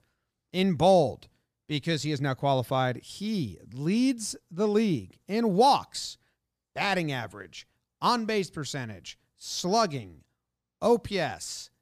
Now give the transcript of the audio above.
In bold, because he is now qualified, he leads the league in walks, batting average, on base percentage, slugging, OPS,